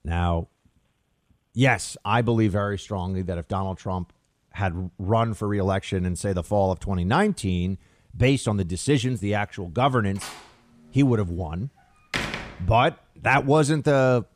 now yes I believe very strongly that if donald Trump had run for re-election in say the fall of twenty nineteen, based on the decisions, the actual governance, he would have won. But that wasn't the